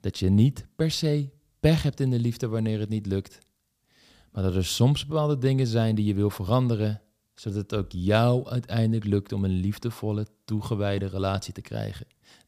dat je niet per se pech hebt in de liefde wanneer het niet lukt. Maar dat er soms bepaalde dingen zijn die je wil veranderen, zodat het ook jou uiteindelijk lukt om een liefdevolle toegewijde relatie te krijgen.